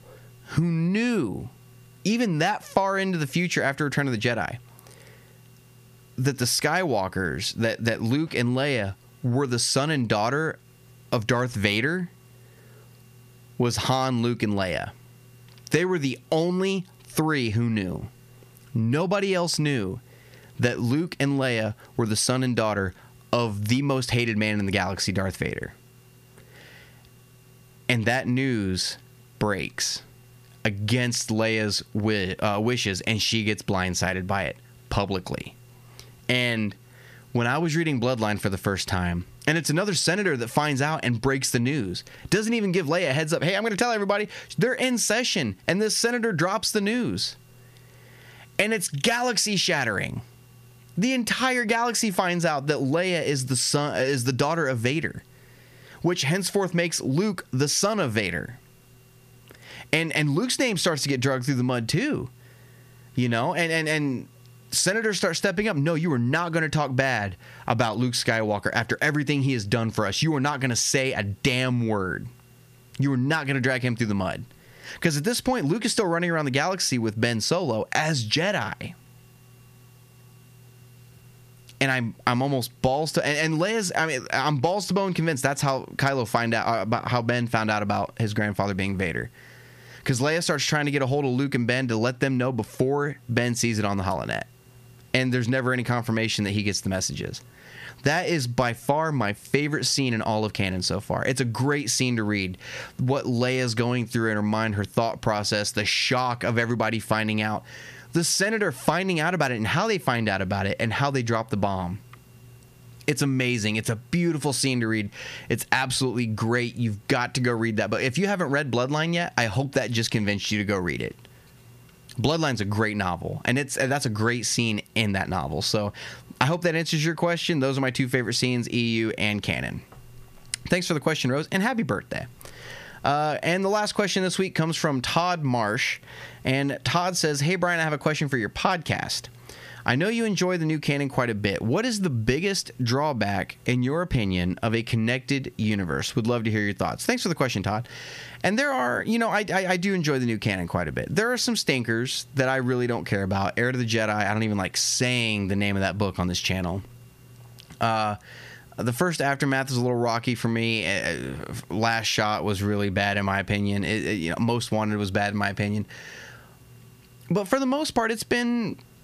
who knew even that far into the future after return of the Jedi that the Skywalkers, that that Luke and Leia were the son and daughter of Darth Vader was Han, Luke and Leia. They were the only Three who knew? Nobody else knew that Luke and Leia were the son and daughter of the most hated man in the galaxy, Darth Vader. And that news breaks against Leia's wi- uh, wishes and she gets blindsided by it publicly. And when I was reading Bloodline for the first time, and it's another senator that finds out and breaks the news. Doesn't even give Leia a heads up, "Hey, I'm going to tell everybody. They're in session." And this senator drops the news. And it's galaxy-shattering. The entire galaxy finds out that Leia is the son is the daughter of Vader, which henceforth makes Luke the son of Vader. And and Luke's name starts to get drugged through the mud too. You know? and and, and senators start stepping up, "No, you are not going to talk bad About Luke Skywalker, after everything he has done for us, you are not going to say a damn word. You are not going to drag him through the mud, because at this point, Luke is still running around the galaxy with Ben Solo as Jedi. And I'm I'm almost balls to and and Leia's. I mean, I'm balls to bone convinced that's how Kylo find out uh, about how Ben found out about his grandfather being Vader, because Leia starts trying to get a hold of Luke and Ben to let them know before Ben sees it on the holonet, and there's never any confirmation that he gets the messages. That is by far my favorite scene in all of Canon so far. It's a great scene to read. What Leia's going through in her mind, her thought process, the shock of everybody finding out. The Senator finding out about it and how they find out about it and how they drop the bomb. It's amazing. It's a beautiful scene to read. It's absolutely great. You've got to go read that. But if you haven't read Bloodline yet, I hope that just convinced you to go read it. Bloodline's a great novel, and it's and that's a great scene in that novel, so I hope that answers your question. Those are my two favorite scenes, EU and Canon. Thanks for the question, Rose, and happy birthday. Uh, and the last question this week comes from Todd Marsh. And Todd says, Hey, Brian, I have a question for your podcast. I know you enjoy the new Canon quite a bit. What is the biggest drawback, in your opinion, of a connected universe? Would love to hear your thoughts. Thanks for the question, Todd. And there are, you know, I, I, I do enjoy the new canon quite a bit. There are some stinkers that I really don't care about. Heir to the Jedi, I don't even like saying the name of that book on this channel. Uh, the first Aftermath is a little rocky for me. Last Shot was really bad in my opinion. It, it, you know, most Wanted was bad in my opinion. But for the most part, it's been